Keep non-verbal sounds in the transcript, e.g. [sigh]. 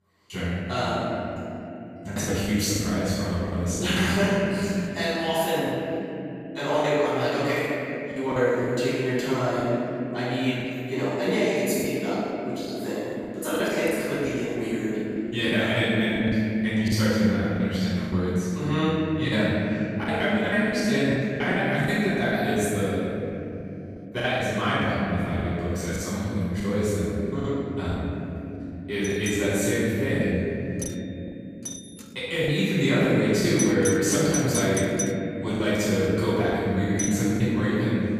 sure um. That's and a huge surprise for all of our listeners [laughs] And often an audio I'm like, okay, you are you're taking your time. I need, you know, and yeah, you can speed it up, which is a thing, but sometimes it gets clippy and weird. Yeah, um, and it and and you start to not understand the words. Mm-hmm. yeah, I, I mean I understand I, I think that that is the that is my problem with audiobooks as someone who enjoys them mm. um, is, is that same thing. And even the other way too, where sometimes I would like to go back and reread something or even